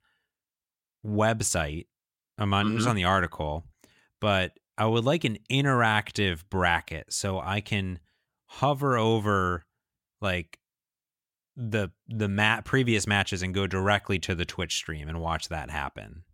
website. I'm on. Mm-hmm. It was on the article, but. I would like an interactive bracket so I can hover over like the the mat previous matches and go directly to the Twitch stream and watch that happen.